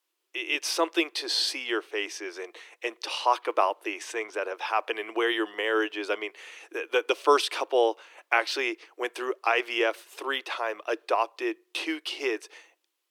it's something to see your faces and and talk about these things that have happened and where your marriage is i mean the, the, the first couple actually went through ivf three times, adopted two kids